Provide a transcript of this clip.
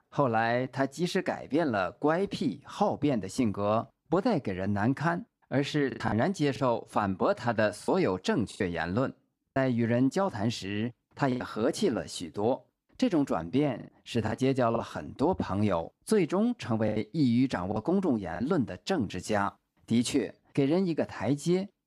后来，他及时改变了乖僻好变的性格，不再给人难堪。而是坦然接受反驳他的所有正确言论，在与人交谈时，他也和气了许多。这种转变使他结交了很多朋友，最终成为易于掌握公众言论的政治家。的确，给人一个台阶